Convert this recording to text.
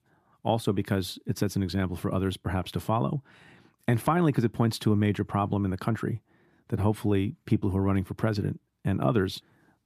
also because it sets an example for others perhaps to follow, and finally because it points to a major problem in the country that hopefully people who are running for president and others